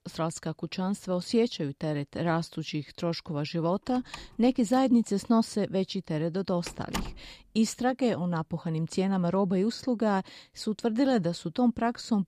kućanstva osjećaju teret rastućih troškova života, neke zajednice snose veći teret od ostalih. Istrage o napuhanim cijenama roba i usluga su utvrdile da su tom praksom